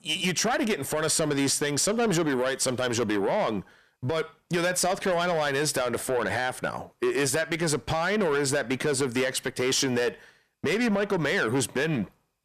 you try to get in front of some of these things sometimes you'll be right sometimes you'll be wrong but you know that south carolina line is down to four and a half now is that because of pine or is that because of the expectation that maybe michael mayer who's been